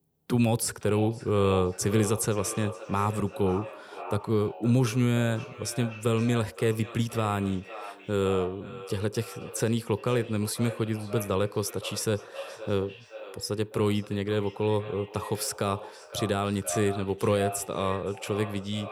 tu moc, kterou civilizace vlastně má v rukou, tak umožňuje vlastně velmi lehké vyplýtvání těchto cených lokalit. Nemusíme chodit vůbec daleko, stačí se v podstatě projít někde okolo Tachovska při dálnici nebo projet a člověk vidí,